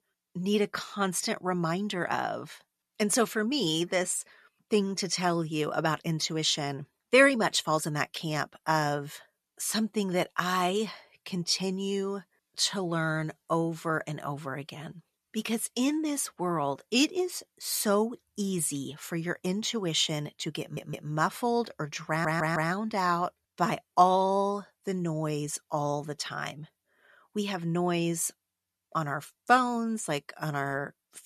Need a constant reminder of. And so for me, this thing to tell you about intuition very much falls in that camp of something that I continue to learn over and over again. Because in this world, it is so easy for your intuition to get muffled or drowned out by all the noise all the time. We have noise on our phones, like on our